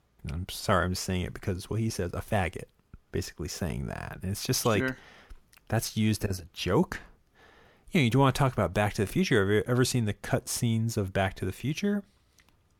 I'm sorry, I'm saying it because what well, he says, a faggot, basically saying that. And it's just like sure. that's used as a joke. You know, you do want to talk about Back to the Future? Have you ever seen the cut scenes of Back to the Future?